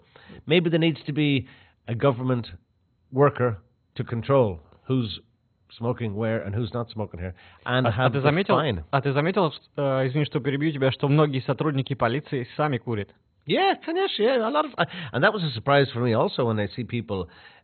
maybe there needs to be a government worker to control Who's smoking where, and who's not smoking here? And I have zametil, fine. a fine. Uh, yeah, yeah, uh, and that was a surprise for me, also, when I see people,